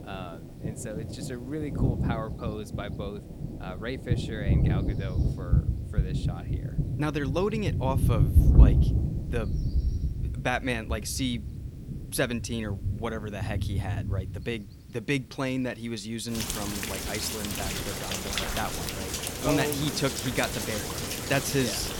Um, and so it's just a really cool power pose by both uh, Ray Fisher and Gal Gadot for, for this shot here. Now they're loading it off of like the Batman, like C 17 or whatever the heck he had, right? The big, the big plane that he was using from like Iceland back to Gotha, like that one, right? The oh, one that he yeah. took, he got to bury. That's his, yeah.